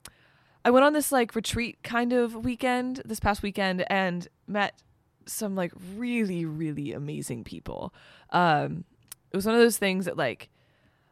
i went on this like retreat kind of weekend this past weekend and met some like really really amazing people um it was one of those things that like